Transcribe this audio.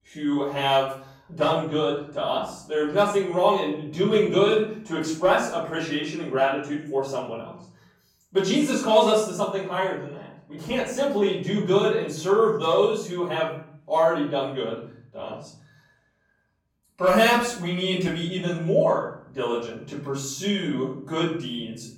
who have done good to us. There's nothing wrong in doing good to express appreciation and gratitude for someone else. But Jesus calls us to something higher than that. We can't simply do good and serve those who have already done good to us. Perhaps we need to be even more diligent to pursue good deeds